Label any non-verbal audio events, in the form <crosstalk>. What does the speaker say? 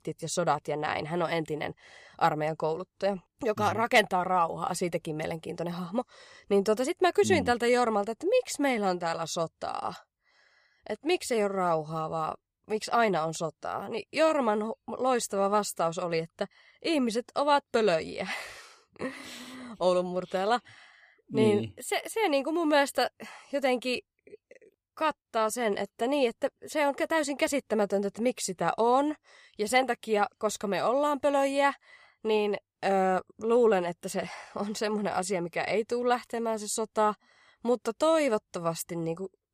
ja sodat ja näin. Hän on entinen armeijan kouluttaja, joka mm-hmm. rakentaa rauhaa, siitäkin mm-hmm. mielenkiintoinen hahmo. Niin tota, sitten mä kysyin mm-hmm. tältä Jormalta, että miksi meillä on täällä sotaa? Et miksi ei ole rauhaa, vaan miksi aina on sotaa? Niin Jorman loistava vastaus oli, että ihmiset ovat pölöjiä <laughs> Oulun niin mm-hmm. se, se niin kuin mun mielestä jotenkin kattaa sen, että niin, että se on täysin käsittämätöntä, että miksi sitä on. Ja sen takia, koska me ollaan pölöjiä, niin ö, luulen, että se on semmoinen asia, mikä ei tule lähtemään se sota. Mutta toivottavasti, niin kuin